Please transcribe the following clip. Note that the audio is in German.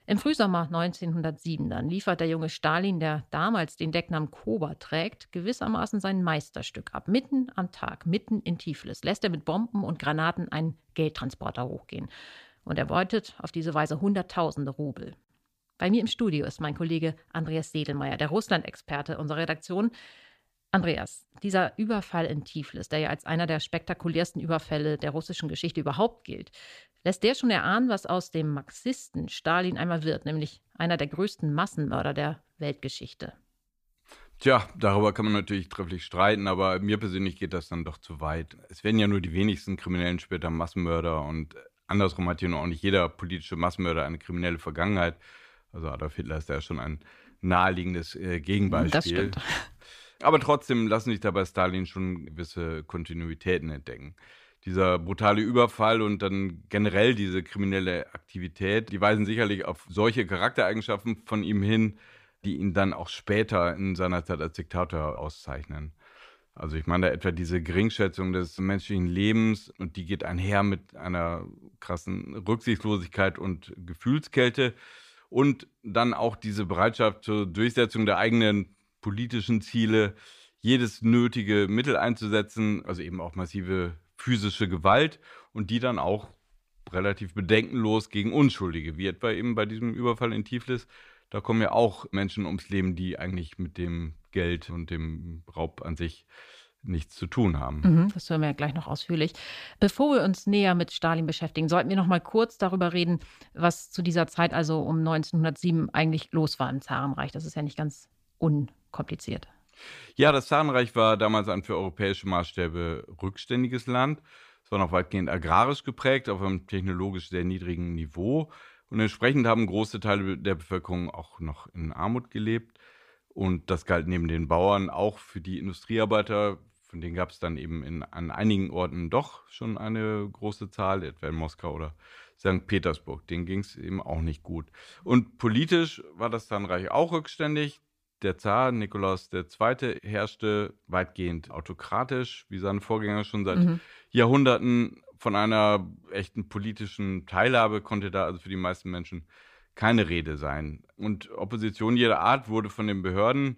Im Frühsommer 1907 dann liefert der junge Stalin, der damals den Decknamen Koba trägt, gewissermaßen sein Meisterstück ab. Mitten am Tag, mitten in Tiflis, lässt er mit Bomben und Granaten einen Geldtransporter hochgehen. Und er beutet auf diese Weise hunderttausende Rubel. Bei mir im Studio ist mein Kollege Andreas Sedelmeier, der Russland-Experte unserer Redaktion. Andreas, dieser Überfall in Tiflis, der ja als einer der spektakulärsten Überfälle der russischen Geschichte überhaupt gilt, lässt der schon erahnen, was aus dem Marxisten Stalin einmal wird, nämlich einer der größten Massenmörder der Weltgeschichte. Tja, darüber kann man natürlich trefflich streiten, aber mir persönlich geht das dann doch zu weit. Es werden ja nur die wenigsten Kriminellen später Massenmörder und. Andersrum hat hier noch auch nicht jeder politische Massenmörder eine kriminelle Vergangenheit. Also Adolf Hitler ist ja schon ein naheliegendes Gegenbeispiel. Das stimmt. Aber trotzdem lassen sich dabei bei Stalin schon gewisse Kontinuitäten entdecken. Dieser brutale Überfall und dann generell diese kriminelle Aktivität, die weisen sicherlich auf solche Charaktereigenschaften von ihm hin, die ihn dann auch später in seiner Zeit als Diktator auszeichnen. Also ich meine da etwa diese Geringschätzung des menschlichen Lebens und die geht einher mit einer krassen Rücksichtslosigkeit und Gefühlskälte und dann auch diese Bereitschaft zur Durchsetzung der eigenen politischen Ziele, jedes nötige Mittel einzusetzen, also eben auch massive physische Gewalt und die dann auch relativ bedenkenlos gegen Unschuldige, wie etwa eben bei diesem Überfall in Tiflis, da kommen ja auch Menschen ums Leben, die eigentlich mit dem... Geld und dem Raub an sich nichts zu tun haben. Mhm, das hören wir gleich noch ausführlich. Bevor wir uns näher mit Stalin beschäftigen, sollten wir noch mal kurz darüber reden, was zu dieser Zeit, also um 1907, eigentlich los war im Zarenreich. Das ist ja nicht ganz unkompliziert. Ja, das Zarenreich war damals ein für europäische Maßstäbe rückständiges Land. Es war noch weitgehend agrarisch geprägt, auf einem technologisch sehr niedrigen Niveau. Und entsprechend haben große Teile der Bevölkerung auch noch in Armut gelebt. Und das galt neben den Bauern auch für die Industriearbeiter, von denen gab es dann eben in, an einigen Orten doch schon eine große Zahl, etwa in Moskau oder St. Petersburg. Denen ging es eben auch nicht gut. Und politisch war das Zahnreich auch rückständig. Der Zar, Nikolaus II. herrschte weitgehend autokratisch, wie seine Vorgänger schon seit mhm. Jahrhunderten von einer echten politischen Teilhabe konnte da also für die meisten Menschen keine Rede sein. Und Opposition jeder Art wurde von den Behörden